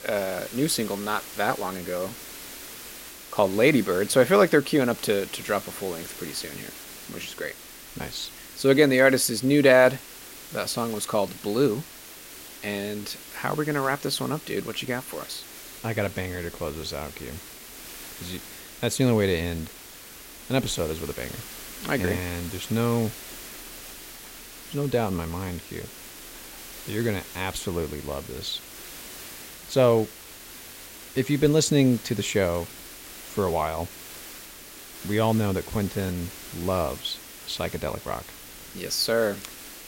uh, new single not that long ago called ladybird so i feel like they're queuing up to, to drop a full length pretty soon here which is great Nice. So again, the artist is New Dad. That song was called Blue. And how are we going to wrap this one up, dude? What you got for us? I got a banger to close this out, Q. Because that's the only way to end an episode is with a banger. I agree. And there's no, there's no doubt in my mind, Q, that you're going to absolutely love this. So if you've been listening to the show for a while, we all know that Quentin loves. Psychedelic rock, yes, sir.